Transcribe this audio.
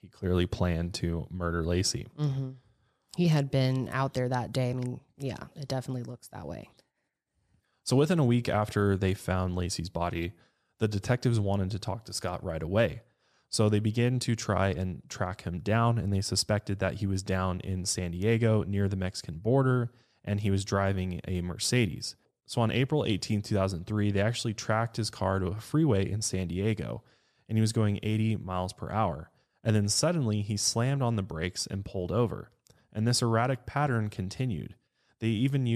clearly planned to murder lacey mm-hmm. he had been out there that day i mean yeah it definitely looks that way so within a week after they found lacey's body the detectives wanted to talk to scott right away so they began to try and track him down and they suspected that he was down in san diego near the mexican border and he was driving a mercedes so, on April 18, 2003, they actually tracked his car to a freeway in San Diego, and he was going 80 miles per hour. And then suddenly, he slammed on the brakes and pulled over. And this erratic pattern continued. They even